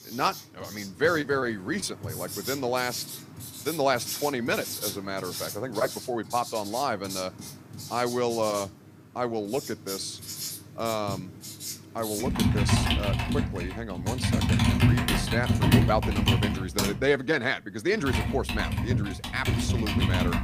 not i mean very very recently like within the last within the last 20 minutes as a matter of fact i think right before we popped on live and uh, i will uh, i will look at this um I will look at this uh, quickly, hang on one second and read this stat for you about the number of injuries that it, they have again had because the injuries of course matter. The injuries absolutely matter